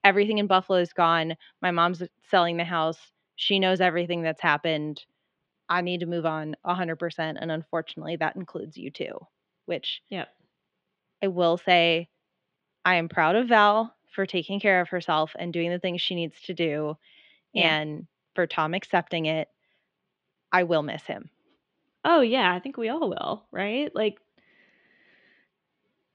everything in buffalo is gone my mom's selling the house she knows everything that's happened i need to move on 100% and unfortunately that includes you too which yeah i will say i am proud of val for taking care of herself and doing the things she needs to do yeah. and for Tom accepting it I will miss him. Oh yeah, I think we all will, right? Like